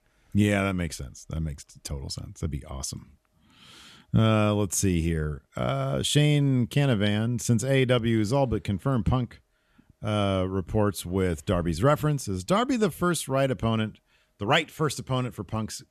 Yeah, that makes sense. That makes total sense. That'd be awesome. Uh, let's see here. Uh, Shane Canavan, since AW is all but confirmed punk, uh, reports with Darby's references. Is Darby the first right opponent, the right first opponent for Punk's